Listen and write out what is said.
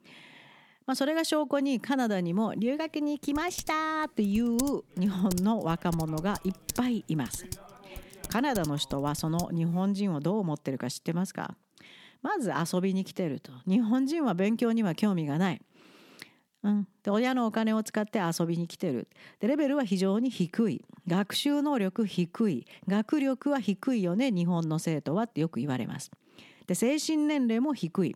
まあ、それが証拠にカナダにも「留学に来ました」っていう日本の若者がいっぱいいます。カナダの人はその日本人をどう思ってるか知ってますかまず遊びに来ていると日本人は勉強には興味がない、うん、で親のお金を使って遊びに来ているでレベルは非常に低い学習能力低い学力は低いよね日本の生徒はってよく言われます。で精神年齢も低い